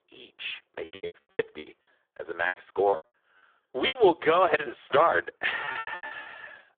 each, making it 50 as a max score. We will go ahead and start